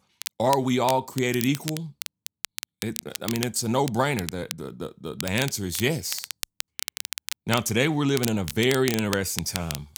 are we all created equal? It, I mean, it's a no brainer. The, the, the, the answer is yes now today we're living in a very interesting time